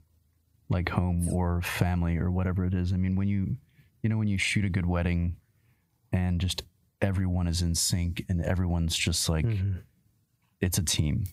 like home or family or whatever it is i mean when you you know when you shoot a good wedding and just everyone is in sync and everyone's just like mm-hmm. it's a team